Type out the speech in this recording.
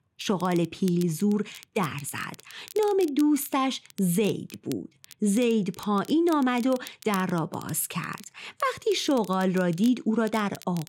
شغال پیلزور در زد نام دوستش زید بود زید پایین آمد و در را باز کرد وقتی شغال را دید او را در